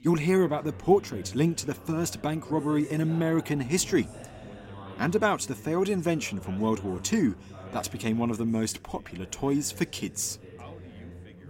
You'll hear about the portrait linked to the first bank robbery in American history. And about the failed invention from World War II that became one of the most popular toys for kids.